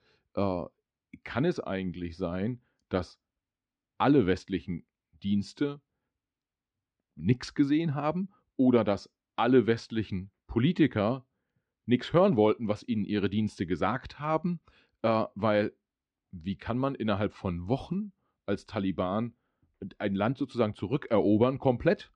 äh, kann es eigentlich sein, dass alle westlichen Dienste nichts gesehen haben oder dass alle westlichen Politiker nichts hören wollten, was ihnen ihre Dienste gesagt haben, äh, weil wie kann man innerhalb von Wochen als Taliban ein Land sozusagen zurückerobern, komplett?